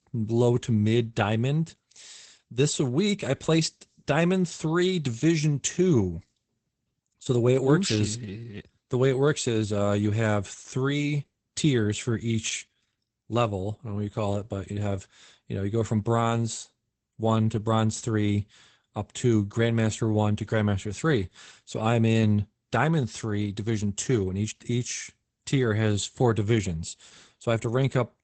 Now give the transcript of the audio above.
low to mid diamond. This week, I placed diamond three division two so the way it works Ooh, is the way it works is uh, you have three tiers for each level i don't know what you call it but you have you know you go from bronze one to bronze three up to grandmaster one to grandmaster three so i'm in diamond three division two and each each tier has four divisions so i have to rank up